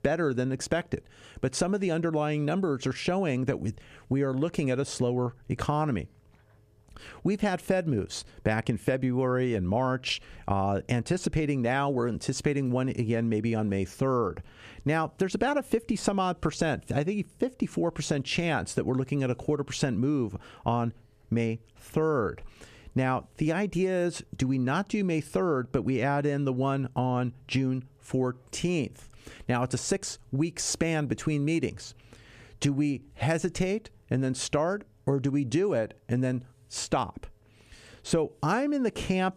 better than expected. But some of the underlying numbers are showing that we, we are looking at a slower economy. We've had Fed moves back in February and March. Uh, anticipating now, we're anticipating one again maybe on May 3rd. Now, there's about a 50 some odd percent, I think 54% chance that we're looking at a quarter percent move on May 3rd. Now, the idea is do we not do May 3rd, but we add in the one on June 14th? Now, it's a six week span between meetings. Do we hesitate and then start, or do we do it and then stop? So I'm in the camp